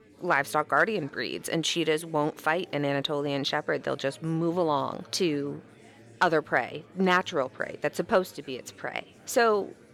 Livestock guardian breeds and cheetahs won't fight an Anatolian shepherd. They'll just move along to other prey, natural prey that's supposed to be its prey. So